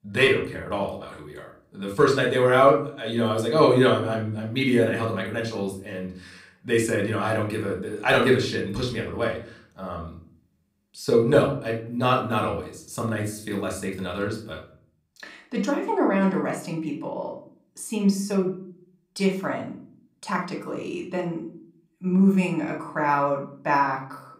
they don't care at all about who we are. The first night they were out, you know, I was like, "Oh, you know, I'm, I'm media, and I held up my credentials," and they said, "You know, I don't give a, I don't give a shit," and pushed me out of the way. Um, so, no, I not not always. Some nights feel less safe than others. But the driving around arresting people seems so different tactically than moving a crowd back